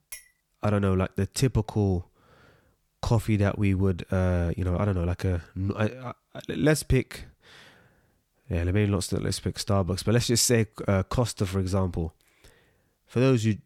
i don't know like the typical coffee that we would uh you know i don't know like a I, I, let's pick yeah, maybe not, let's pick Starbucks. But let's just say uh, Costa, for example. For those who